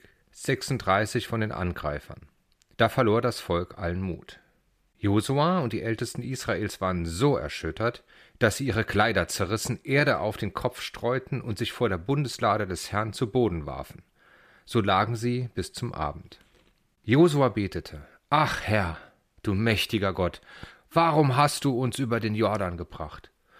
36 von den Angreifern. Da verlor das Volk allen Mut. Josua und die ältesten Israels waren so erschüttert, dass sie ihre Kleider zerrissen, Erde auf den Kopf streuten und sich vor der Bundeslade des Herrn zu Boden warfen. So lagen sie bis zum Abend. Josua betete. Ach Herr, du mächtiger Gott, warum hast du uns über den Jordan gebracht?